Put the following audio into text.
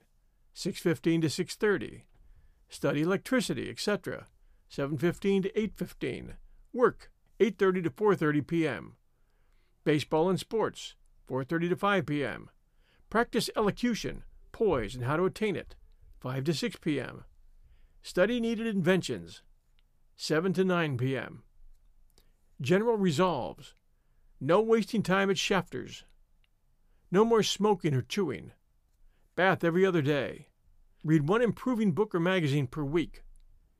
six fifteen to six thirty, study electricity etc., seven fifteen to eight fifteen, work eight thirty to four thirty p.m., baseball and sports four thirty to five p.m practice elocution, poise, and how to attain it. 5 to 6 p.m. study needed inventions. 7 to 9 p.m. general resolves. no wasting time at shafter's. no more smoking or chewing. bath every other day. read one improving book or magazine per week.